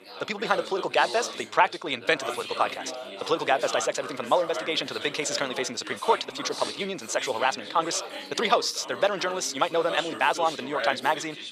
the people behind the political Gab fest, they practically invented the political podcast. The Political Gabfest dissects everything from the Mueller investigation to the big cases currently facing the Supreme Court to the future of public unions and sexual harassment in Congress. The three hosts, they're veteran journalists. You might know them Emily Bazelon with the New York Times Magazine,